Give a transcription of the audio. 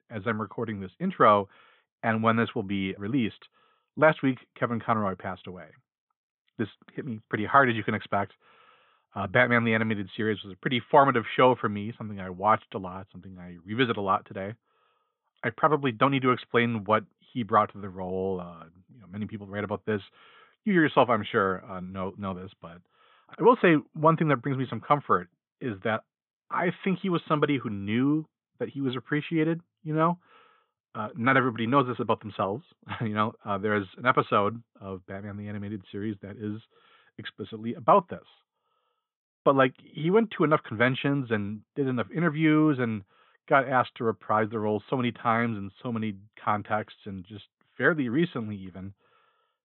as I'm recording this intro and when this will be released, last week Kevin Conroy passed away. This hit me pretty hard, as you can expect. Uh, Batman the Animated Series was a pretty formative show for me, something I watched a lot, something I revisit a lot today. I probably don't need to explain what he brought to the role. Uh, you know, many people write about this. You yourself, I'm sure, uh, know know this. But I will say one thing that brings me some comfort is that I think he was somebody who knew that he was appreciated. You know, uh, not everybody knows this about themselves. you know, uh, there is an episode of Batman the Animated Series that is explicitly about this. But like, he went to enough conventions and did enough interviews and. Got asked to reprise the role so many times in so many contexts, and just fairly recently, even,